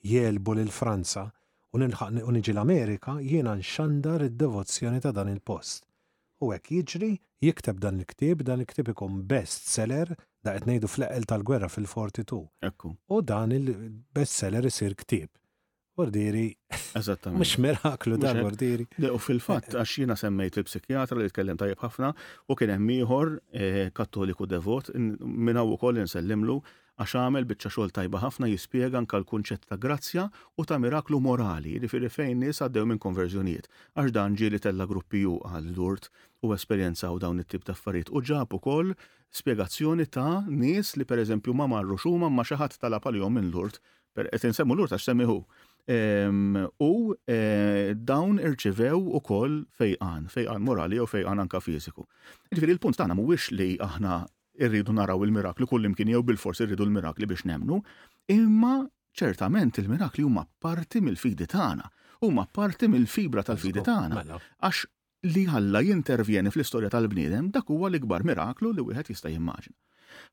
jelbu l-Franza, un nġil amerika jiena nxandar il-devozzjoni ta' dan il-post. U għek jieġri, jiktab dan l-ktib, dan l-ktib ikum best seller, da' etnejdu fl qel tal-gwerra fil-42. U dan il bestseller seller jisir ktib. Bordiri. Eżattament. miraklu da' bordiri. u fil-fat, għaxina semmejt il-psikjatra li t-kellem ħafna u kienem miħor kattoliku devot, minna kollin koll għax għamel bieċa xol tajba ħafna jispiegan nka kunċet ta' grazja u ta' miraklu morali li fil fejn nis għaddew minn konverżjoniet. Għax dan ġili tella gruppi għall-lurt u esperienza u dawn it-tip ta' farit u ġab ukoll koll spiegazzjoni ta' nis li per eżempju ma' marruxu ma' maċaħat tal-apaljon minn l-lurt. Per etin l-lurt għax semmiħu u um, um, um, dawn irċivew u kol fejqan, fejqan morali u fejqan anka fiziku. Iġifiri il punt ta'na mu li aħna irridu naraw il-mirakli, kull imkini jew bil-fors irridu l-mirakli biex nemnu, imma ċertament il-mirakli huma parti mill-fidi ta'na, huma parti mill-fibra tal-fidi ta'na. Għax li ħalla jintervjeni fl-istoria tal-bnidem, dak huwa l-ikbar miraklu li wieħed jista' jimmaġina.